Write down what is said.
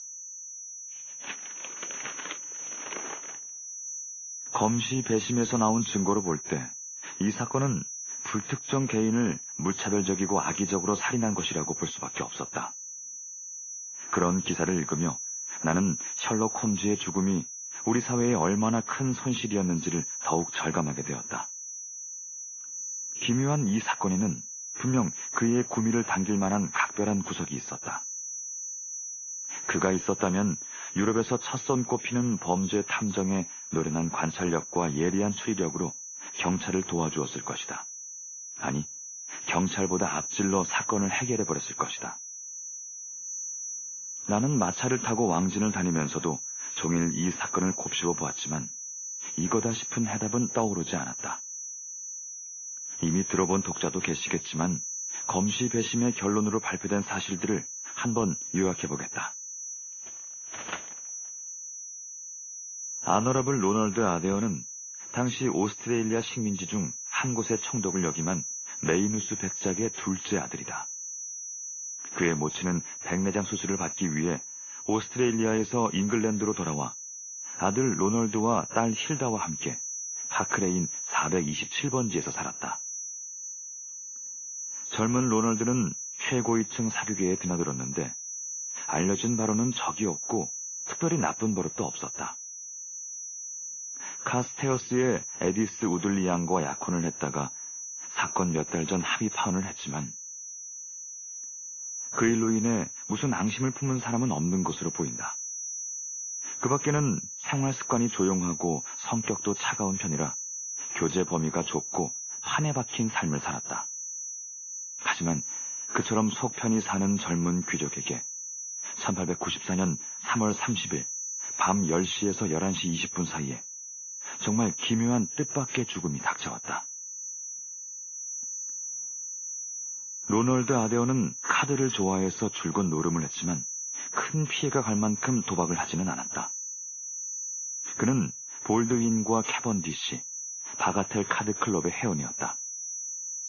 검시 배심에서 나온 증거로 볼 때, 이 사건은 불특정 개인을 무차별적이고 악의적으로 살인한 것이라고 볼 수밖에 없었다. 그런 기사를 읽으며 나는 셜록 홈즈의 죽음이 우리 사회에 얼마나 큰 손실이었는지를 더욱 절감하게 되었다. 기묘한 이 사건에는 분명 그의 구미를 당길 만한 각별한 구석이 있었다. 그가 있었다면 유럽에서 첫선 꼽히는 범죄 탐정의 노련한 관찰력과 예리한 추리력으로 경찰을 도와주었을 것이다. 아니, 경찰보다 앞질러 사건을 해결해버렸을 것이다. 나는 마차를 타고 왕진을 다니면서도 종일 이 사건을 곱씹어보았지만 이거다 싶은 해답은 떠오르지 않았다. 이미 들어본 독자도 계시겠지만 검시 배심의 결론으로 발표된 사실들을 한번 요약해보겠다. 아너라블 로널드 아데어는 당시 오스트레일리아 식민지 중한 곳의 청독을 역임한 메이누스 백작의 둘째 아들이다. 그의 모친은 백내장 수술을 받기 위해 오스트레일리아에서 잉글랜드로 돌아와 아들 로널드와 딸 힐다와 함께 파크레인 427번지에서 살았다. 젊은 로널드는 최고위층 사교계에 드나들었는데 알려진 바로는 적이 없고 특별히 나쁜 버릇도 없었다. 카스테어스의 에디스 우들리앙과 약혼을 했다가 사건 몇달전 합의 파혼을 했지만 그 일로 인해 무슨 앙심을 품은 사람은 없는 것으로 보인다. 그밖에는 생활 습관이 조용하고 성격도 차가운 편이라 교제 범위가 좁고 판에 박힌 삶을 살았다. 하지만 그처럼 속 편히 사는 젊은 귀족에게 1894년 3월 30일 밤 10시에서 11시 20분 사이에 정말 기묘한 뜻밖의 죽음이 닥쳐왔다. 로널드 아데어는 카드를 좋아해서 줄곧 노름을 했지만 큰 피해가 갈 만큼 도박을 하지는 않았다. 그는 볼드윈과 캐번디시 바가텔 카드클럽의 회원이었다.